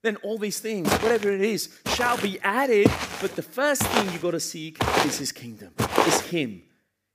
then all these things whatever it is shall be added but the first thing you got to seek is his kingdom is him